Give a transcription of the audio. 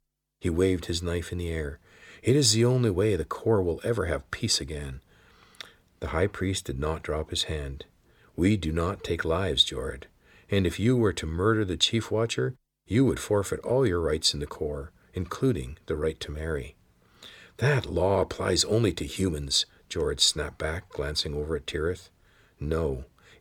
He waved his knife in the air. It is the only way the corps will ever have peace again. The high priest did not drop his hand. We do not take lives, Jord. And if you were to murder the chief watcher, you would forfeit all your rights in the corps, including the right to marry. That law applies only to humans, Jord snapped back, glancing over at Tirith. no.